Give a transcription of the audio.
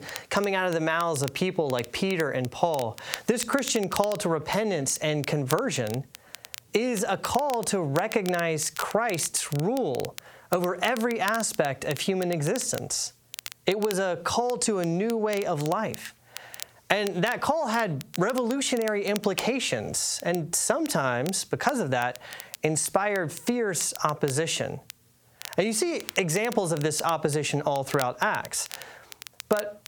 coming out of the mouths of people like Peter and Paul, this Christian call to repentance and conversion is a call to recognize Christ's rule over every aspect of human existence. It was a call to a new way of life. And that call had revolutionary implications and sometimes, because of that, inspired fierce opposition. And you see examples of this opposition all throughout Acts. But